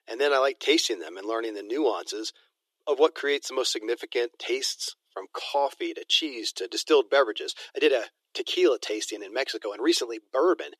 And then I like tasting them and learning the nuances of what creates the most significant tastes from coffee to cheese to distilled beverages. I did a tequila tasting in Mexico and recently bourbon